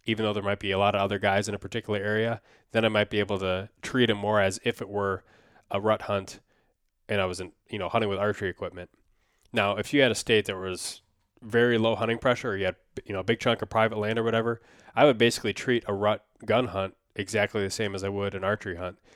even though there might be a lot of other guys in a particular area then i might be able to treat it more as if it were a rut hunt and i wasn't you know hunting with archery equipment now if you had a state that was very low hunting pressure, or you had you know a big chunk of private land or whatever, I would basically treat a rut gun hunt exactly the same as I would an archery hunt.